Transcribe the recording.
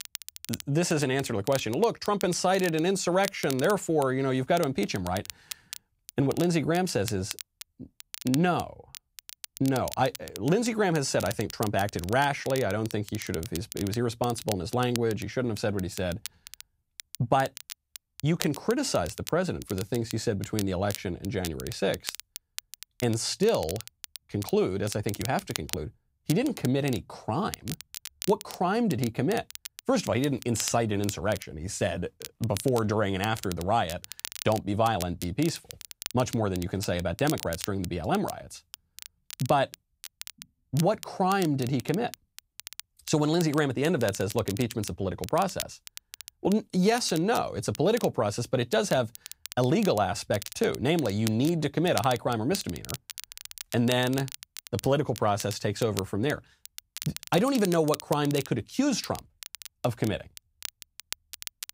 this is an answer to the question. Look, Trump incited an insurrection; therefore, you know you've got to impeach him, right? And what Lindsey Graham says is, "No." No. I, Lindsey Graham has said I think Trump acted rashly. I don't think he should have. He's, he was irresponsible in his language. He shouldn't have said what he said. But you can criticize the president for the things he said between the election and January 6th and still conclude, as I think you have to conclude, he didn't commit any crime. What crime did he commit? First of all, he didn't incite an insurrection. He said before, during, and after the riot, don't be violent, be peaceful, much more than you can say about Democrats during the BLM riots. But what crime did he commit? So when Lindsey Graham at the end of that says, look, impeachment's a political process, well, yes and no. It's a political process, but it does have a legal aspect too. Namely, you need to commit a high crime or misdemeanor, and then the political process takes over from there. I don't even know what crime they could accuse Trump of committing.